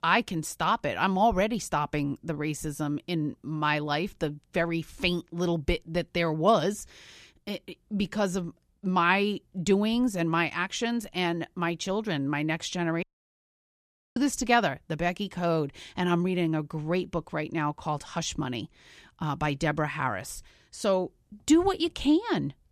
I can stop it. I'm already stopping the racism in my life, the very faint little bit that there was because of my doings and my actions and my children, my next generation. this together. The Becky Code. And I'm reading a great book right now called Hush Money uh, by Deborah Harris. So, do what you can.